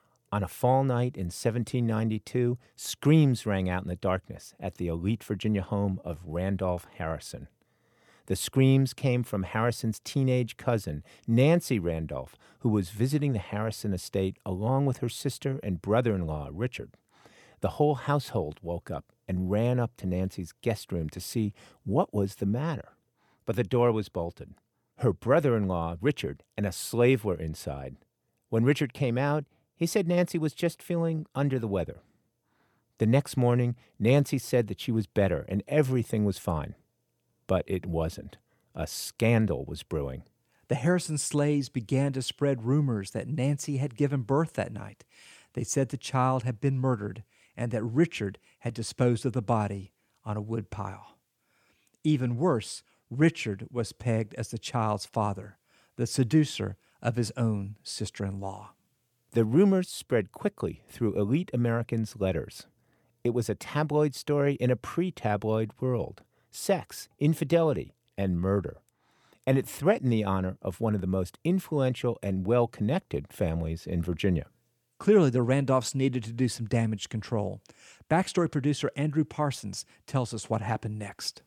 On a fall night in 1792, screams rang out in the darkness at the elite Virginia home of Randolph Harrison. The screams came from Harrison's teenage cousin, Nancy Randolph, who was visiting the Harrison estate along with her sister and brother in law, Richard. The whole household woke up and ran up to Nancy's guest room to see what was the matter, but the door was bolted. Her brother in law, Richard, and a slave were inside. When Richard came out, he said Nancy was just feeling under the weather. The next morning, Nancy said that she was better and everything was fine. But it wasn't. A scandal was brewing. The Harrison slaves began to spread rumors that Nancy had given birth that night. They said the child had been murdered and that Richard had disposed of the body on a woodpile. Even worse, Richard was pegged as the child's father, the seducer of his own sister in law. The rumors spread quickly through elite Americans' letters. It was a tabloid story in a pre tabloid world. Sex, infidelity, and murder. And it threatened the honor of one of the most influential and well connected families in Virginia. Clearly, the Randolphs needed to do some damage control. Backstory producer Andrew Parsons tells us what happened next.